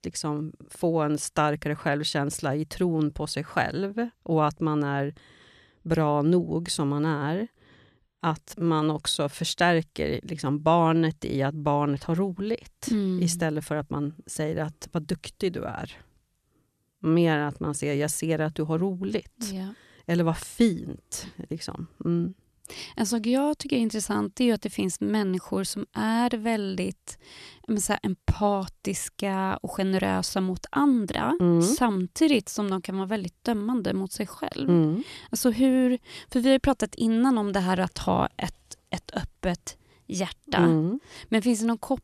liksom få en starkare självkänsla i tron på sig själv och att man är bra nog som man är, att man också förstärker liksom, barnet i att barnet har roligt. Mm. Istället för att man säger att ”vad duktig du är”. Mer att man säger ”jag ser att du har roligt” mm. eller ”vad fint”. Liksom. Mm. En sak jag tycker är intressant är att det finns människor som är väldigt empatiska och generösa mot andra mm. samtidigt som de kan vara väldigt dömande mot sig själv. Mm. Alltså hur, för vi har ju pratat innan om det här att ha ett, ett öppet hjärta. Mm. Men finns det någon